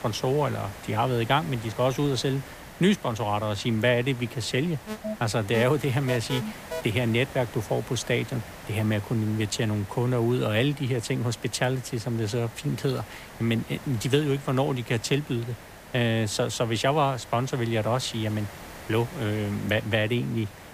eller de har været i gang, men de skal også ud og sælge sponsorater og sige, hvad er det, vi kan sælge? Altså, det er jo det her med at sige... Det her netværk, du får på stadion, det her med at kunne invitere nogle kunder ud, og alle de her ting, hospitality, som det så fint hedder, jamen, de ved jo ikke, hvornår de kan tilbyde det. Så hvis jeg var sponsor, ville jeg da også sige, jamen, hallo, hvad er det egentlig,